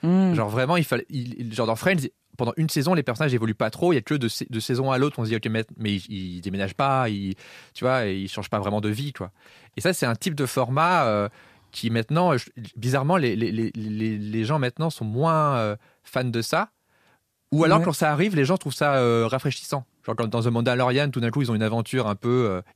genre vraiment il fallait il, genre dans Friends pendant une saison les personnages n'évoluent pas trop il y a que de, de saison à l'autre on se dit ok mais ils ils déménagent pas ils tu vois ils changent pas vraiment de vie quoi et ça c'est un type de format euh, qui maintenant, je, bizarrement, les, les, les, les gens maintenant sont moins euh, fans de ça. Ou alors oui. quand ça arrive, les gens trouvent ça euh, rafraîchissant. Genre quand dans un monde tout d'un coup, ils ont une aventure un peu